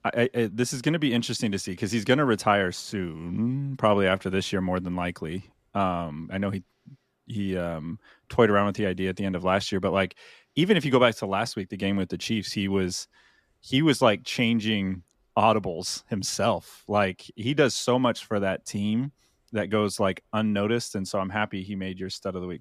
I, I, this is going to be interesting to see because he's going to retire soon, probably after this year, more than likely. Um, I know he he um, toyed around with the idea at the end of last year, but like. Even if you go back to last week, the game with the Chiefs, he was he was like changing audibles himself. Like he does so much for that team that goes like unnoticed. And so I'm happy he made your stud of the week